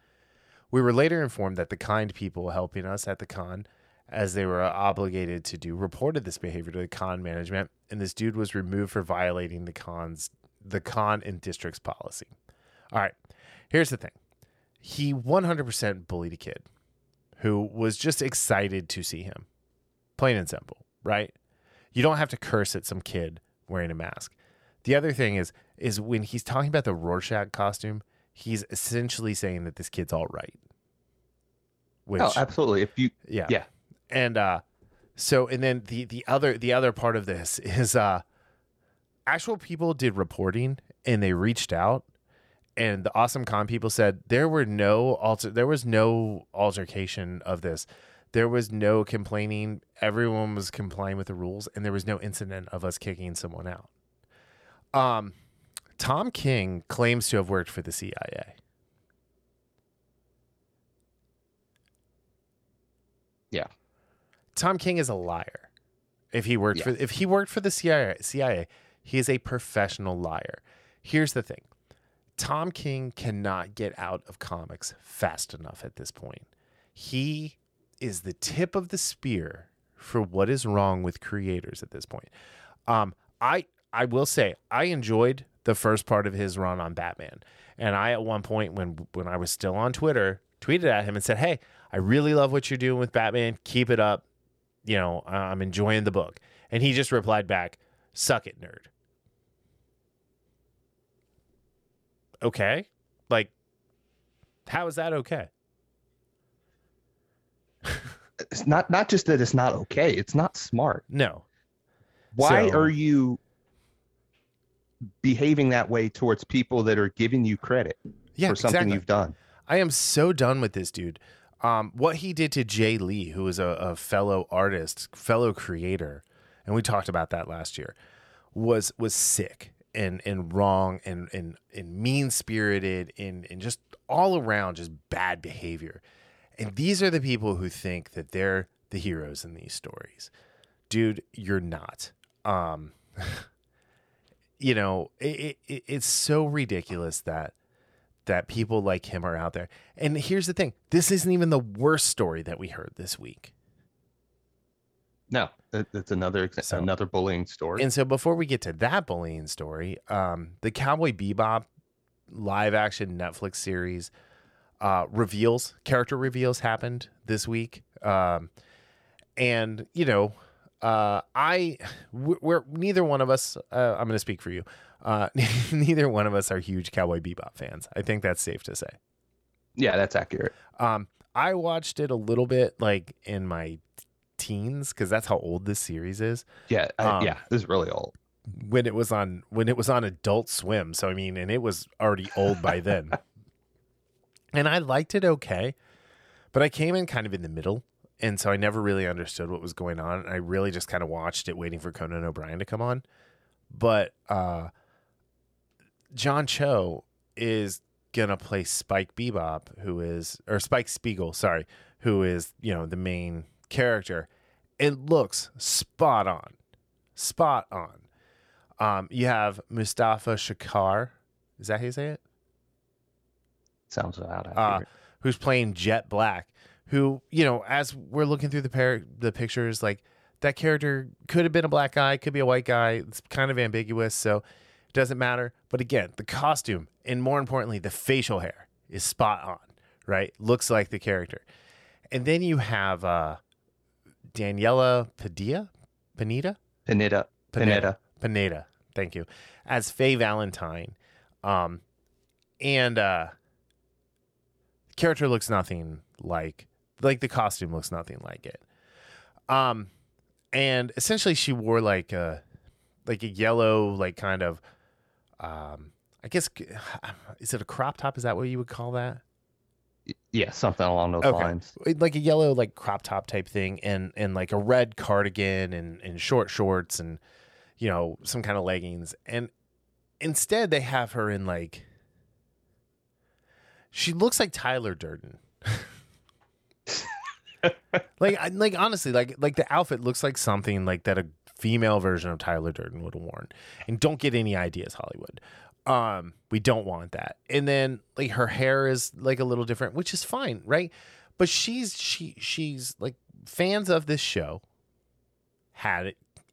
We were later informed that the kind people helping us at the con. As they were obligated to do, reported this behavior to the con management, and this dude was removed for violating the cons the con and district's policy. All right. Here's the thing. He one hundred percent bullied a kid who was just excited to see him. Plain and simple, right? You don't have to curse at some kid wearing a mask. The other thing is is when he's talking about the Rorschach costume, he's essentially saying that this kid's all right. Which oh, absolutely if you Yeah. Yeah and uh so, and then the the other the other part of this is uh actual people did reporting, and they reached out, and the awesome con people said there were no alter- there was no altercation of this, there was no complaining, everyone was complying with the rules, and there was no incident of us kicking someone out um Tom King claims to have worked for the c i a, yeah. Tom King is a liar. If he worked yeah. for if he worked for the CIA CIA, he is a professional liar. Here's the thing. Tom King cannot get out of comics fast enough at this point. He is the tip of the spear for what is wrong with creators at this point. Um, I I will say I enjoyed the first part of his run on Batman. And I at one point, when when I was still on Twitter, tweeted at him and said, Hey, I really love what you're doing with Batman. Keep it up you know i'm enjoying the book and he just replied back suck it nerd okay like how is that okay it's not not just that it's not okay it's not smart no why so, are you behaving that way towards people that are giving you credit yeah, for something exactly. you've done i am so done with this dude um, what he did to Jay Lee, who was a, a fellow artist fellow creator and we talked about that last year was was sick and and wrong and and, and mean spirited and, and just all around just bad behavior and these are the people who think that they're the heroes in these stories Dude, you're not um, you know it, it, it's so ridiculous that that people like him are out there, and here's the thing: this isn't even the worst story that we heard this week. No, it's another exa- so, another bullying story. And so, before we get to that bullying story, um, the Cowboy Bebop live action Netflix series uh, reveals character reveals happened this week, um, and you know. Uh I we're, we're neither one of us uh, I'm going to speak for you. Uh neither one of us are huge Cowboy Bebop fans. I think that's safe to say. Yeah, that's accurate. Um I watched it a little bit like in my teens cuz that's how old this series is. Yeah, I, um, yeah, this is really old. When it was on when it was on Adult Swim. So I mean, and it was already old by then. and I liked it okay. But I came in kind of in the middle. And so I never really understood what was going on. I really just kind of watched it, waiting for Conan O'Brien to come on. But uh John Cho is gonna play Spike Bebop, who is or Spike Spiegel, sorry, who is you know the main character. It looks spot on, spot on. Um, You have Mustafa Shakar, is that how you say it? Sounds about Uh Who's playing Jet Black? who you know as we're looking through the pair, the pictures like that character could have been a black guy could be a white guy it's kind of ambiguous so it doesn't matter but again the costume and more importantly the facial hair is spot on right looks like the character and then you have uh, Daniela Padilla, Panita Panita Panita Panita thank you as Faye Valentine um and uh, the character looks nothing like like the costume looks nothing like it. Um and essentially she wore like a like a yellow like kind of um I guess is it a crop top is that what you would call that? Yeah, something along those okay. lines. Like a yellow like crop top type thing and and like a red cardigan and and short shorts and you know some kind of leggings and instead they have her in like She looks like Tyler Durden. like like honestly like like the outfit looks like something like that a female version of Tyler Durden would have worn. And don't get any ideas Hollywood. Um we don't want that. And then like her hair is like a little different, which is fine, right? But she's she she's like fans of this show had an